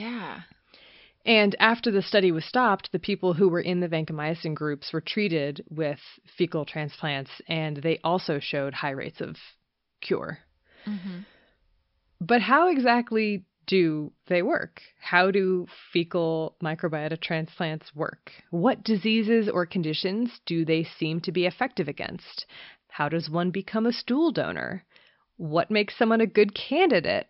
and after the study was stopped the people who were in the vancomycin groups were treated with fecal transplants and they also showed high rates of cure mm-hmm. but how exactly do they work? How do fecal microbiota transplants work? What diseases or conditions do they seem to be effective against? How does one become a stool donor? What makes someone a good